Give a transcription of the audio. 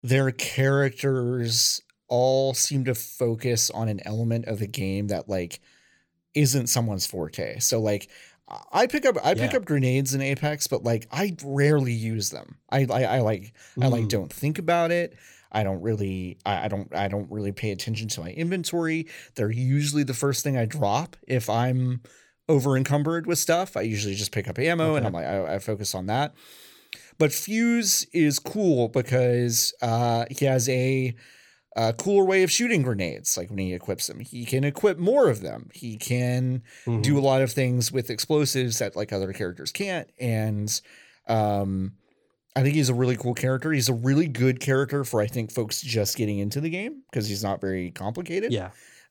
their characters all seem to focus on an element of the game that like isn't someone's 4k so like I pick up I yeah. pick up grenades in Apex, but like I rarely use them. I I, I like Ooh. I like don't think about it. I don't really I, I don't I don't really pay attention to my inventory. They're usually the first thing I drop if I'm over encumbered with stuff. I usually just pick up ammo okay. and I'm like I, I focus on that. But Fuse is cool because uh he has a a cooler way of shooting grenades like when he equips them he can equip more of them he can mm-hmm. do a lot of things with explosives that like other characters can't and um i think he's a really cool character he's a really good character for i think folks just getting into the game because he's not very complicated yeah